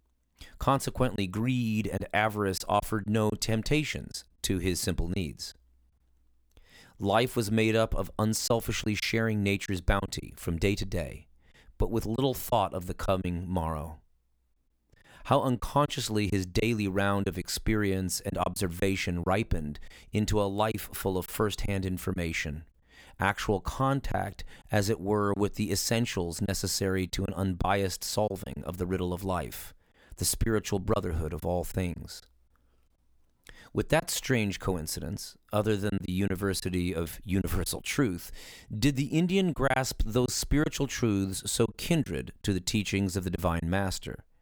Consequently, greed and avarice offered no temptations to his simple needs. Life was made up of unselfishly sharing nature's bounty from day to day, but with little thought of the coming morrow. How unconsciously his daily round of experience and observation ripened into a life full of first hand information, actual contact, as it were, with the essentials necessary to an unbiased solving of the riddle of life, the spiritual brotherhood of all things. With that strange coincidence, other than the university of universal truth, did the Indian grasp those spiritual truths so kindred to the teachings of the Divine Master,